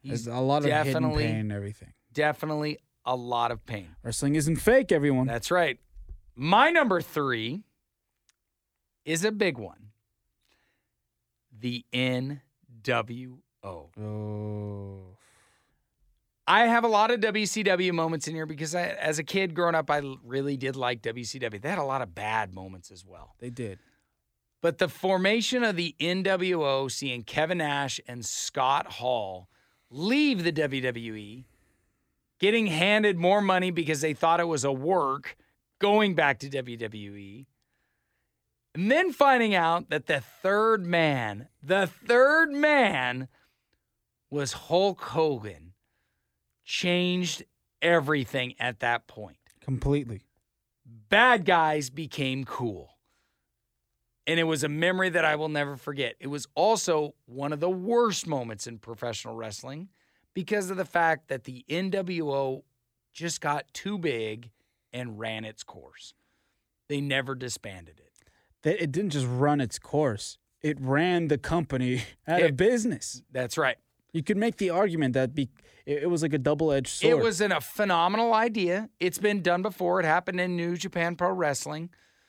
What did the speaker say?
There's a lot definitely, of hidden pain and everything. Definitely a lot of pain. Wrestling isn't fake, everyone. That's right. My number three is a big one. The N. WO. Oh. I have a lot of WCW moments in here because I, as a kid growing up I really did like WCW. They had a lot of bad moments as well. They did. But the formation of the nwo seeing Kevin Nash and Scott Hall leave the WWE getting handed more money because they thought it was a work going back to WWE and then finding out that the third man, the third man was Hulk Hogan, changed everything at that point. Completely. Bad guys became cool. And it was a memory that I will never forget. It was also one of the worst moments in professional wrestling because of the fact that the NWO just got too big and ran its course, they never disbanded it. It didn't just run its course; it ran the company out it, of business. That's right. You could make the argument that be, it was like a double edged sword. It was in a phenomenal idea. It's been done before. It happened in New Japan Pro Wrestling.